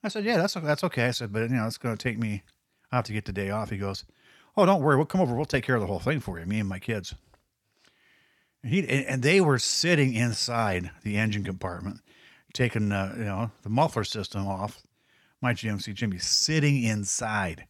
I said, "Yeah, that's that's okay." I said, "But you know, it's going to take me. I I'll have to get the day off." He goes. Oh, don't worry. We'll come over. We'll take care of the whole thing for you. Me and my kids. And he and they were sitting inside the engine compartment, taking uh, you know the muffler system off my GMC Jimmy, sitting inside,